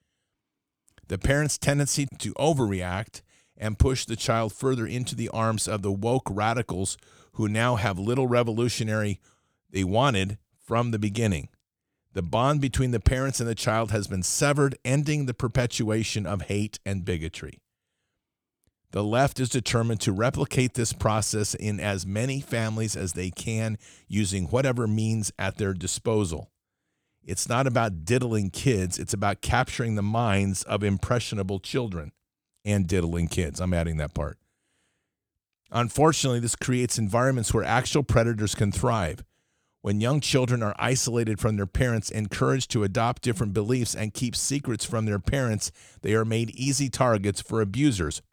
The parents' tendency to overreact. And push the child further into the arms of the woke radicals who now have little revolutionary they wanted from the beginning. The bond between the parents and the child has been severed, ending the perpetuation of hate and bigotry. The left is determined to replicate this process in as many families as they can using whatever means at their disposal. It's not about diddling kids, it's about capturing the minds of impressionable children. And diddling kids. I'm adding that part. Unfortunately, this creates environments where actual predators can thrive. When young children are isolated from their parents, encouraged to adopt different beliefs, and keep secrets from their parents, they are made easy targets for abusers,